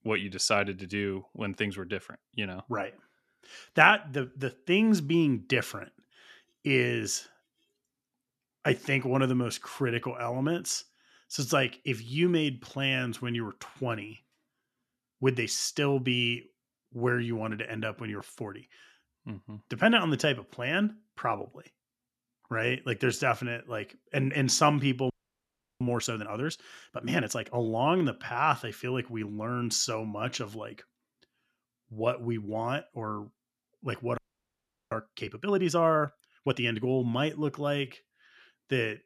What you decided to do when things were different, you know, right? That the the things being different is, I think, one of the most critical elements. So it's like if you made plans when you were twenty, would they still be where you wanted to end up when you were forty? Mm-hmm. Dependent on the type of plan, probably, right? Like, there's definite like, and and some people more so than others but man it's like along the path i feel like we learn so much of like what we want or like what our capabilities are what the end goal might look like that